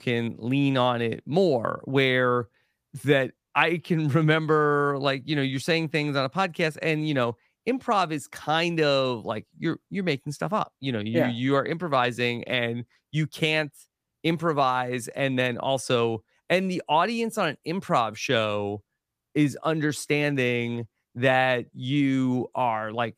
can lean on it more where that i can remember like you know you're saying things on a podcast and you know Improv is kind of like you're you're making stuff up, you know. You yeah. you are improvising, and you can't improvise. And then also, and the audience on an improv show is understanding that you are